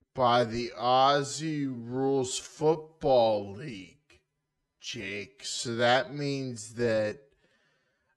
by the Aussie Rules Football League Jake so that means that